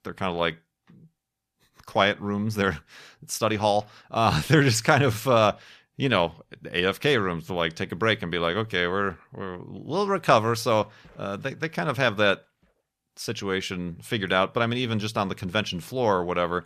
they're kind of like quiet rooms they're study hall uh they're just kind of uh You know, AFK rooms to like take a break and be like, okay, we're we're, we'll recover. So uh, they they kind of have that situation figured out. But I mean, even just on the convention floor or whatever,